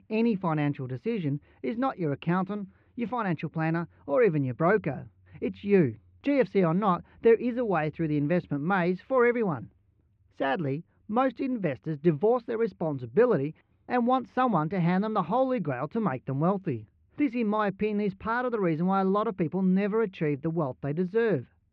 any financial decision is not your accountant, your financial planner, or even your broker. It's you. GFC or not, there is a way through the investment maze for everyone. Sadly, most investors divorce their responsibility and want someone to hand them the Holy Grail to make them wealthy. This, in my opinion, is part of the reason why a lot of people never achieve the wealth they deserve.